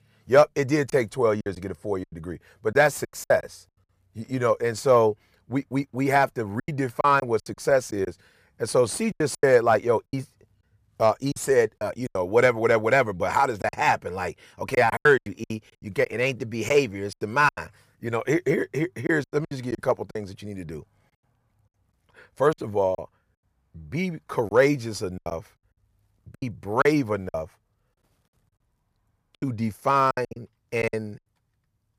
Yup, it did take 12 years to get a four-year degree, but that's success. You, you know, and so we, we we have to redefine what success is. And so C just said like, "Yo, E," uh, E said, uh, "You know, whatever, whatever, whatever." But how does that happen? Like, okay, I heard you, E. You get it? Ain't the behavior, it's the mind. You know, here, here here's. Let me just give you a couple things that you need to do. First of all, be courageous enough, be brave enough to define and